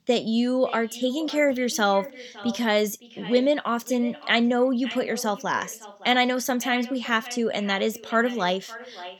that you are taking care of yourself because women often i know you put yourself last and I know sometimes we have to, and that is part of life,